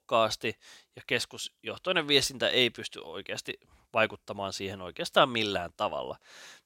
ja keskusjohtoinen viestintä ei pysty oikeasti vaikuttamaan siihen oikeastaan millään tavalla.